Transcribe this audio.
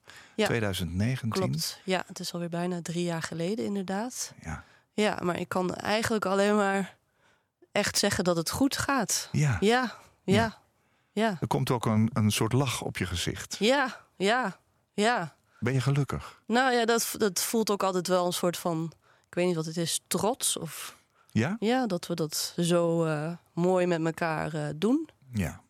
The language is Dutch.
ja. 2019. Klopt. Ja, het is alweer bijna drie jaar geleden, inderdaad. Ja. ja, maar ik kan eigenlijk alleen maar echt zeggen dat het goed gaat. Ja, ja. ja. ja. Ja. Er komt ook een, een soort lach op je gezicht. Ja, ja, ja. Ben je gelukkig? Nou ja, dat, dat voelt ook altijd wel een soort van: ik weet niet wat het is, trots of. Ja? Ja, dat we dat zo uh, mooi met elkaar uh, doen. Ja.